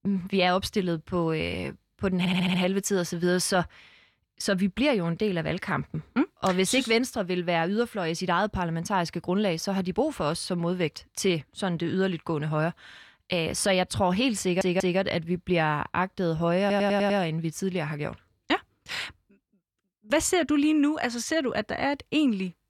vi er opstillet på, æ, på den halve tid, og så, videre, så så vi bliver jo en del af valgkampen. Mm. Og hvis ikke Venstre vil være yderfløje i sit eget parlamentariske grundlag, så har de brug for os som modvægt til sådan det yderligt gående højre. Så jeg tror helt sikkert, at vi bliver agtet højere, end vi tidligere har gjort. Ja. Hvad ser du lige nu? Altså ser du, at der er et egentlig